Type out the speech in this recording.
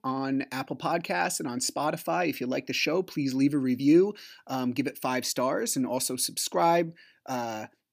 on Apple Podcasts and on Spotify. If you like the show, please leave a review, um, give it five stars, and also subscribe. Uh,